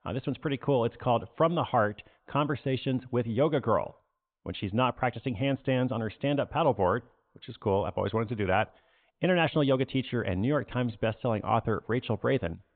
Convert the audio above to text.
Uh, this one's pretty cool. It's called From the Heart Conversations with Yoga Girl. When she's not practicing handstands on her stand up paddleboard, which is cool, I've always wanted to do that, international yoga teacher and New York Times bestselling author Rachel Braithen